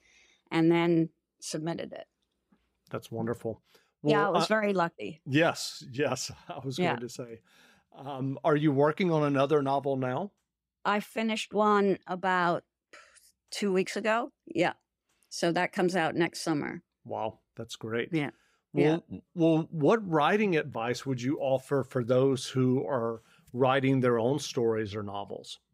and then submitted it. That's wonderful. Well, yeah, I was uh, very lucky. Yes, yes. I was yeah. going to say. Um, are you working on another novel now? I finished one about two weeks ago. Yeah. So that comes out next summer. Wow, that's great. Yeah. Well, yeah. well what writing advice would you offer for those who are writing their own stories or novels.